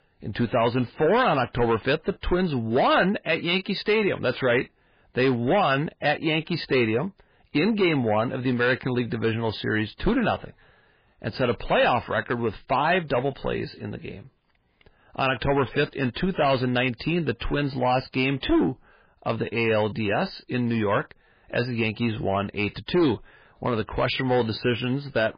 In 2004, on October 5th, the Twins won at Yankee Stadium. That's right, they won at Yankee Stadium in Game 1 of the American League Divisional Series, 2 0, and set a playoff record with five double plays in the game. On October 5th, in 2019, the Twins lost Game 2 of the ALDS in New York as the Yankees won 8 to 2. One of the questionable decisions that